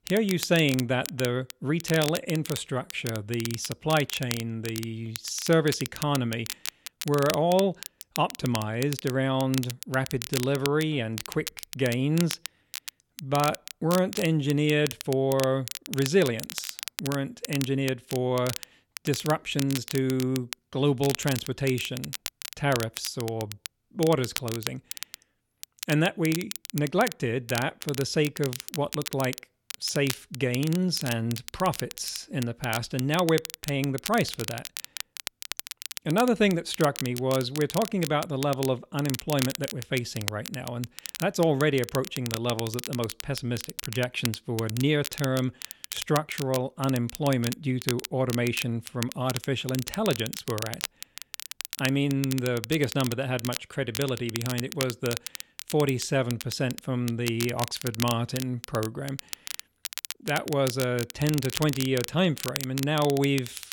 hear you saying that the retail infrastructure, the supply chain, the service economy were all optimized around rapid delivery and quick gains, but weren't engineered for. Resilience weren't engineered for disruptions to global transportation, tariffs, or borders closing. And that we neglected that for the sake of what looked like safe gains and profits in the past. And now we're paying the price for that. Another thing that struck me was we're talking about the level of unemployment that we're facing right now, and that's already approaching the levels that the most pessimistic projections for near term structural unemployment due to automation from artificial intelligence were at. I mean, the biggest number that had much credibility behind it was the 47% from the Oxford Martin program. That was a 10 to 20 year time frame, and now we've